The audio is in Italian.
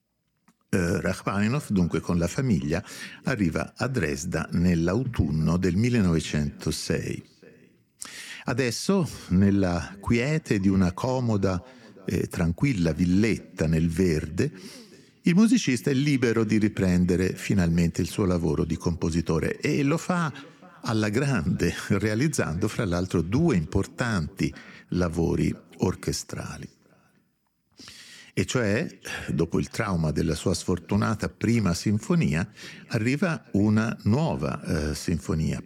Rachmaninoff, dunque con la famiglia, arriva a Dresda nell'autunno del 1906. Adesso, nella quiete di una comoda e eh, tranquilla villetta nel verde, il musicista è libero di riprendere finalmente il suo lavoro di compositore e lo fa alla grande, realizzando fra l'altro due importanti lavori orchestrali. E cioè, dopo il trauma della sua sfortunata prima sinfonia, arriva una nuova eh, sinfonia,